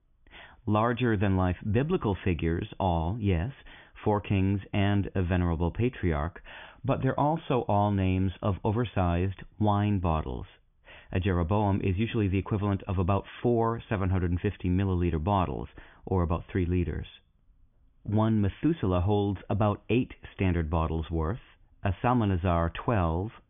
Larger than life biblical figures, all yes, four kings and a venerable patriarch, but they're also all names of oversized wine bottles. A Jeroboam is usually the equivalent of about four 750 milliliter bottles, or about three liters. One Methuselah holds about eight standard bottles worth, a Salmanazar twelve,